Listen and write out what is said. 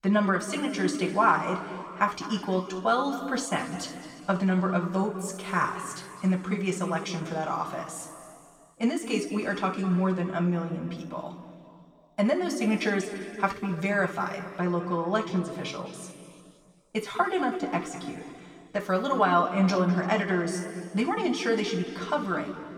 The number of signatures statewide have to equal 12 percent of the number of votes cast in the previous election for that office. In this case, we are talking more than a million people and then those signatures have to be verified by local elections officials it's hard enough to execute that for a little while angela and her editors they weren't even sure they should be covering